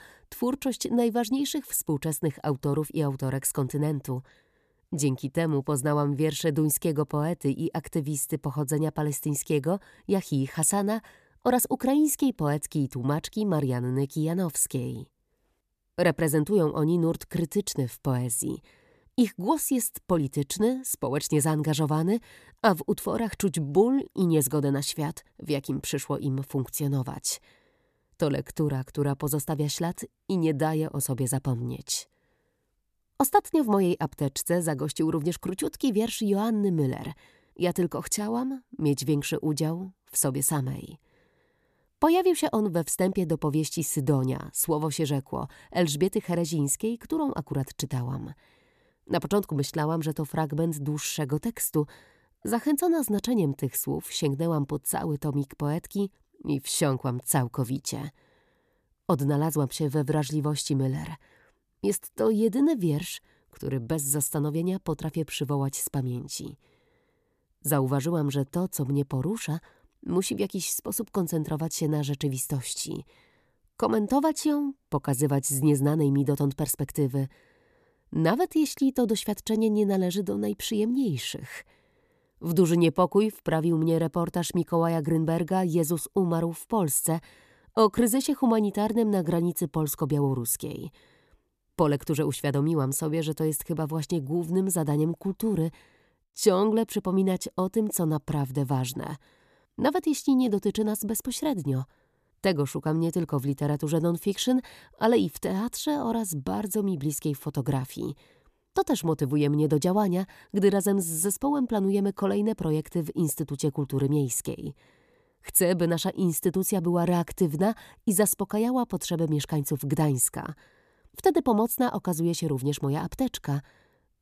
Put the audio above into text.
twórczość najważniejszych współczesnych autorów i autorek z kontynentu. Dzięki temu poznałam wiersze duńskiego poety i aktywisty pochodzenia palestyńskiego, Yahih Hassana. Oraz ukraińskiej poetki i tłumaczki Marianny Kijanowskiej. Reprezentują oni nurt krytyczny w poezji. Ich głos jest polityczny, społecznie zaangażowany, a w utworach czuć ból i niezgodę na świat, w jakim przyszło im funkcjonować. To lektura, która pozostawia ślad i nie daje o sobie zapomnieć. Ostatnio w mojej apteczce zagościł również króciutki wiersz Joanny Müller. Ja tylko chciałam mieć większy udział w sobie samej. Pojawił się on we wstępie do powieści Sydonia, Słowo się Rzekło, Elżbiety Herezińskiej, którą akurat czytałam. Na początku myślałam, że to fragment dłuższego tekstu. Zachęcona znaczeniem tych słów sięgnęłam po cały tomik poetki i wsiąkłam całkowicie. Odnalazłam się we wrażliwości Miller. Jest to jedyny wiersz, który bez zastanowienia potrafię przywołać z pamięci. Zauważyłam, że to, co mnie porusza. Musi w jakiś sposób koncentrować się na rzeczywistości, komentować ją, pokazywać z nieznanej mi dotąd perspektywy, nawet jeśli to doświadczenie nie należy do najprzyjemniejszych. W duży niepokój wprawił mnie reportaż Mikołaja Grinberga, Jezus umarł w Polsce, o kryzysie humanitarnym na granicy polsko-białoruskiej. Po lekturze uświadomiłam sobie, że to jest chyba właśnie głównym zadaniem kultury, ciągle przypominać o tym, co naprawdę ważne nawet jeśli nie dotyczy nas bezpośrednio. Tego szukam nie tylko w literaturze non-fiction, ale i w teatrze oraz bardzo mi bliskiej fotografii. To też motywuje mnie do działania, gdy razem z zespołem planujemy kolejne projekty w Instytucie Kultury Miejskiej. Chcę, by nasza instytucja była reaktywna i zaspokajała potrzebę mieszkańców Gdańska. Wtedy pomocna okazuje się również moja apteczka.